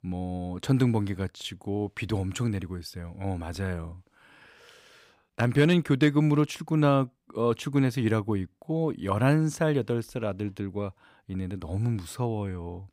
뭐 천둥번개가 치고 비도 엄청 내리고 있어요. 어 맞아요. 남편은 교대 근무로 출근하, 어, 출근해서 하출근 일하고 있고 11살, 8살 아들들과 있는 데 너무 무서워요.